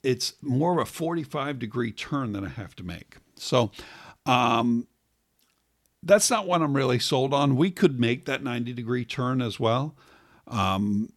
it's more of a 45 degree turn that I have to make so um that's not what I'm really sold on. We could make that 90 degree turn as well. Um,